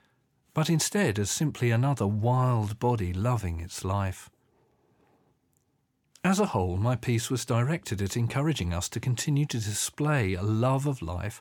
but instead as simply another wild body loving its life as a whole my piece was directed at encouraging us to continue to display a love of life